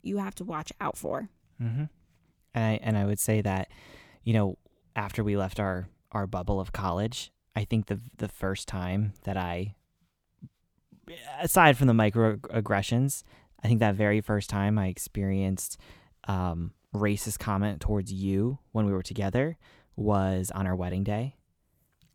you have to watch out for. Mm -hmm. And I and I would say that, you know, after we left our our bubble of college, I think the the first time that I aside from the microaggressions i think that very first time i experienced um, racist comment towards you when we were together was on our wedding day.